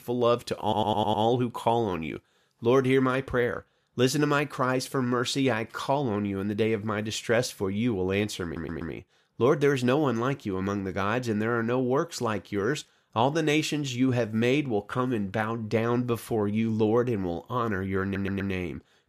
love to all who call on you. Lord, hear my prayer. Listen to my cries for mercy. I call on you in the day of my distress, for you will answer me. Lord, there is no one like you among the gods, and there are no works like yours. All the nations you have made will come and bow down before you, Lord, and will honor your name.